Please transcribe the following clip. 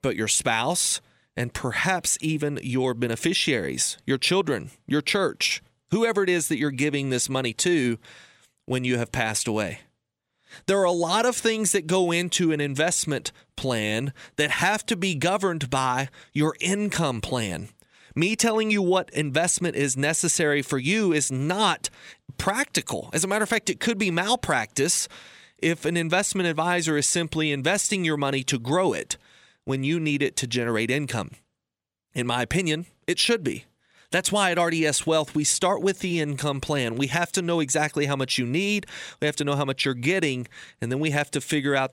but your spouse and perhaps even your beneficiaries your children your church whoever it is that you're giving this money to when you have passed away there are a lot of things that go into an investment plan that have to be governed by your income plan. Me telling you what investment is necessary for you is not practical. As a matter of fact, it could be malpractice if an investment advisor is simply investing your money to grow it when you need it to generate income. In my opinion, it should be. That's why at RDS Wealth, we start with the income plan. We have to know exactly how much you need. We have to know how much you're getting. And then we have to figure out